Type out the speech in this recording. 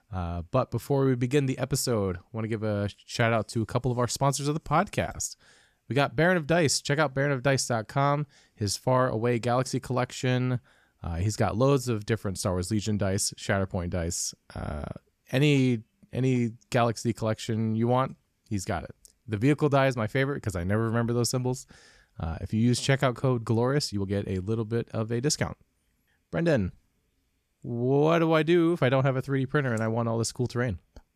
Uh, but before we begin the episode, I want to give a shout out to a couple of our sponsors of the podcast. We got Baron of Dice. Check out baronofdice.com, His Far Away Galaxy collection. Uh, he's got loads of different Star Wars Legion dice, Shatterpoint dice, uh, any any galaxy collection you want, he's got it. The vehicle die is my favorite because I never remember those symbols. Uh, if you use checkout code Glorious, you will get a little bit of a discount. Brendan. What do I do if I don't have a 3D printer and I want all this cool terrain?